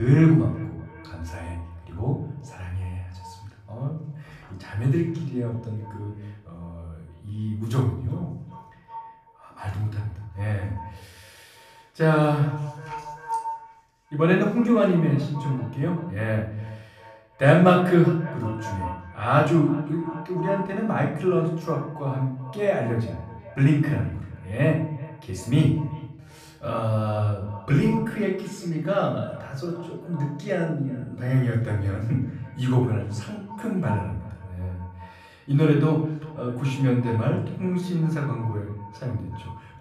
고맙고 감사해. 그리고 사랑해. 하셨습니다. 어, 이 자매들끼리의 어떤 그어이 우정은요. 아, 말도 못 합니다. 예. 자. 이번에는 홍경아님의신청곡이에요 예. 덴마크 그룹 중에 아주 우리한테는 마이클 런스트라와 함께 알려진 블링크라는 그룹. 예. 키스미. 어, 블링크의 키스미가 다소 조금 느끼한 방향이었다면 이 곡은 아주 상큼 발랄합니다. 예. 이 노래도 어 90년대 말 통신사 광고에 사용됐죠.